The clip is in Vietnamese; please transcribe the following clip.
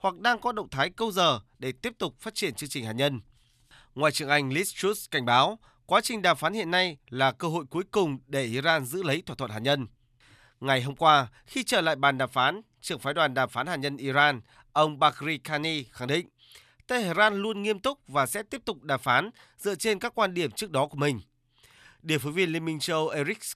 hoặc đang có động thái câu giờ để tiếp tục phát triển chương trình hạt nhân. Ngoại trưởng Anh Liz Truss cảnh báo quá trình đàm phán hiện nay là cơ hội cuối cùng để Iran giữ lấy thỏa thuận hạt nhân. Ngày hôm qua, khi trở lại bàn đàm phán, trưởng phái đoàn đàm phán hạt nhân Iran, ông Bakri Kani khẳng định, Tehran luôn nghiêm túc và sẽ tiếp tục đàm phán dựa trên các quan điểm trước đó của mình. Điều phối viên Liên minh châu Eric